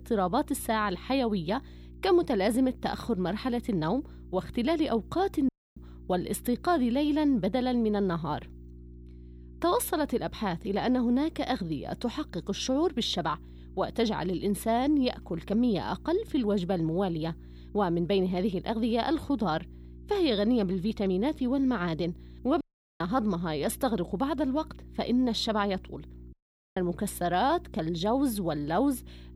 الساعة الحيوية كمتلازمة تأخر مرحلة النوم واختلال أوقات النوم والاستيقاظ ليلاً بدلاً من النهار. توصلت الأبحاث إلى أن هناك أغذية تحقق الشعور بالشبع وتجعل الإنسان يأكل كمية أقل في الوجبة الموالية ومن بين هذه الأغذية الخضار فهي غنية بالفيتامينات والمعادن وبما هضمها يستغرق بعض الوقت فإن الشبع يطول. المكسرات كالجوز واللوز